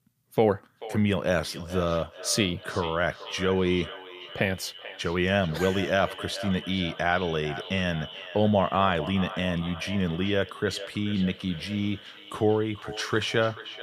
Four Camille S the C Correct Joey Pants Joey M, Willie F, Christina E, Adelaide N, Omar I, Lena N, Eugene and Leah, Chris P, Nikki G, Corey, Patricia,